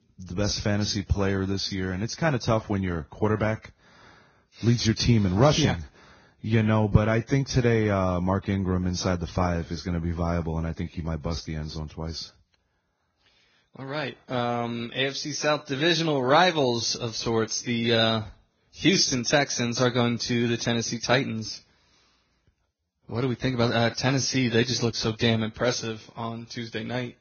the best fantasy player this year. And it's kind of tough when your quarterback leads your team in rushing, yeah. you know. But I think today, uh, Mark Ingram inside the five is going to be viable. And I think he might bust the end zone twice. All right. Um, AFC South divisional rivals of sorts. The. Uh, Houston Texans are going to the Tennessee Titans. What do we think about uh, Tennessee? They just look so damn impressive on Tuesday night.